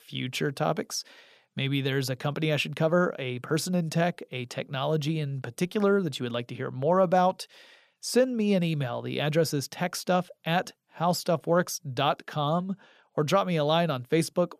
future topics maybe there's a company i should cover a person in tech a technology in particular that you would like to hear more about send me an email the address is techstuff at howstuffworks.com or drop me a line on facebook